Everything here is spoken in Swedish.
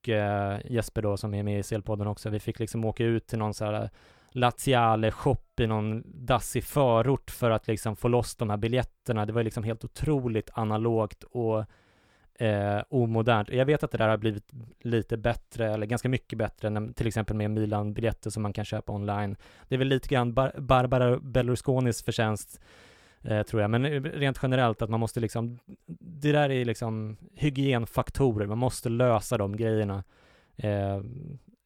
eh, Jesper då, som är med i sälpodden också, vi fick liksom åka ut till någon Laziale-shop i någon dassig förort för att liksom få loss de här biljetterna. Det var liksom helt otroligt analogt och Eh, omodernt. Jag vet att det där har blivit lite bättre, eller ganska mycket bättre, när, till exempel med Milan-biljetter som man kan köpa online. Det är väl lite grann Bar- Barbara Belorosconis förtjänst, eh, tror jag, men rent generellt, att man måste liksom, det där är liksom hygienfaktorer, man måste lösa de grejerna. Eh,